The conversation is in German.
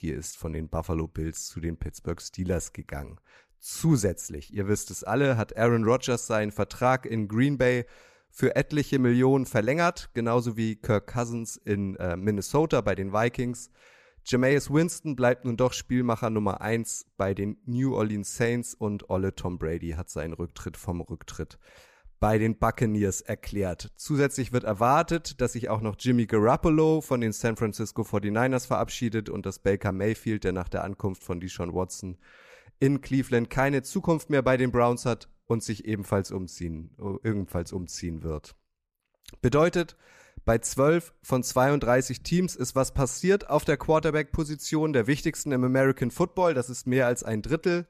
ist von den Buffalo Bills zu den Pittsburgh Steelers gegangen. Zusätzlich, ihr wisst es alle, hat Aaron Rodgers seinen Vertrag in Green Bay für etliche Millionen verlängert, genauso wie Kirk Cousins in Minnesota bei den Vikings. Jameis Winston bleibt nun doch Spielmacher Nummer 1 bei den New Orleans Saints und Olle Tom Brady hat seinen Rücktritt vom Rücktritt bei den Buccaneers erklärt. Zusätzlich wird erwartet, dass sich auch noch Jimmy Garoppolo von den San Francisco 49ers verabschiedet und dass Baker Mayfield, der nach der Ankunft von Deshaun Watson in Cleveland keine Zukunft mehr bei den Browns hat und sich ebenfalls umziehen, uh, ebenfalls umziehen wird. Bedeutet, bei 12 von 32 Teams ist was passiert auf der Quarterback-Position, der wichtigsten im American Football, das ist mehr als ein Drittel.